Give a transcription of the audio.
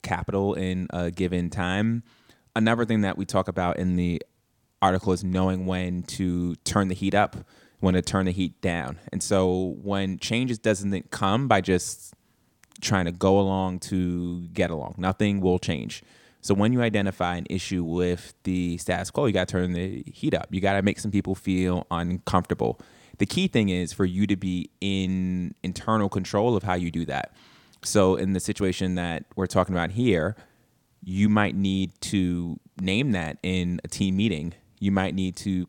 capital in a given time. Another thing that we talk about in the article is knowing when to turn the heat up, when to turn the heat down. And so when changes doesn't it come by just trying to go along to get along nothing will change so when you identify an issue with the status quo you got to turn the heat up you got to make some people feel uncomfortable the key thing is for you to be in internal control of how you do that so in the situation that we're talking about here you might need to name that in a team meeting you might need to